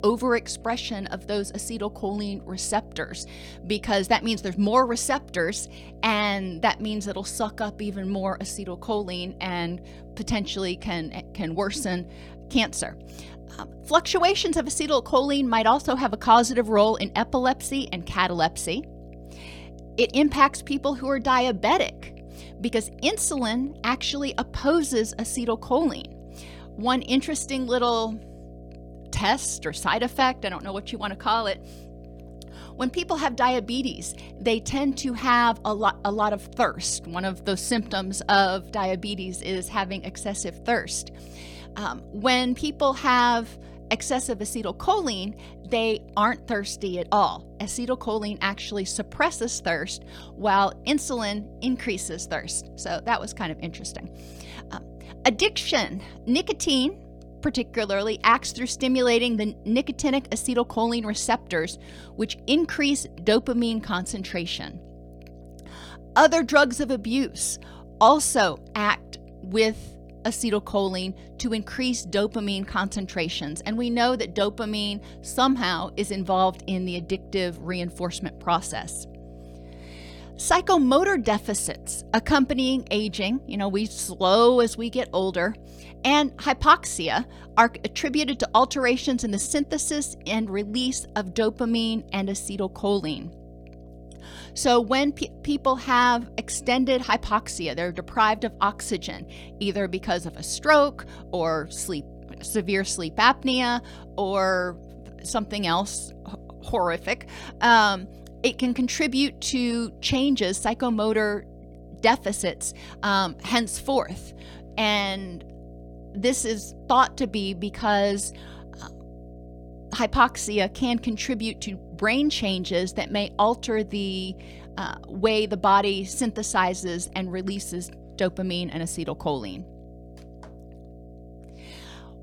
overexpression of those acetylcholine receptors because that means there's more receptors and that means it'll suck up even more acetylcholine and potentially can can worsen Cancer. Um, fluctuations of acetylcholine might also have a causative role in epilepsy and catalepsy. It impacts people who are diabetic because insulin actually opposes acetylcholine. One interesting little test or side effect I don't know what you want to call it when people have diabetes, they tend to have a, lo- a lot of thirst. One of those symptoms of diabetes is having excessive thirst. Um, when people have excessive acetylcholine, they aren't thirsty at all. Acetylcholine actually suppresses thirst, while insulin increases thirst. So that was kind of interesting. Um, addiction. Nicotine, particularly, acts through stimulating the nicotinic acetylcholine receptors, which increase dopamine concentration. Other drugs of abuse also act with. Acetylcholine to increase dopamine concentrations. And we know that dopamine somehow is involved in the addictive reinforcement process. Psychomotor deficits accompanying aging, you know, we slow as we get older, and hypoxia are attributed to alterations in the synthesis and release of dopamine and acetylcholine. So when pe- people have extended hypoxia, they're deprived of oxygen either because of a stroke or sleep severe sleep apnea or something else h- horrific, um, it can contribute to changes, psychomotor deficits um, henceforth. and this is thought to be because, Hypoxia can contribute to brain changes that may alter the uh, way the body synthesizes and releases dopamine and acetylcholine.